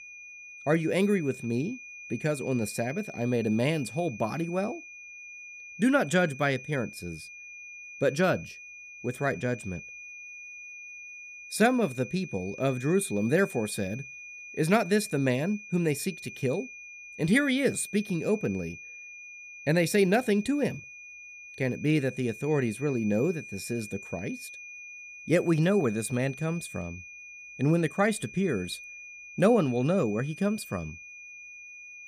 are you angry with me, because on the Sabbath I made a man's whole body well? Do not judge by appearances, but judge with right judgment. Some of the people of Jerusalem therefore said, Is not this the man whom they seek to kill? And here he is, speaking openly, and they say nothing to him. Can it be that the authorities really know that this is the Christ? Yet we know where this man comes from, and when the Christ appears, no one will know where he comes from.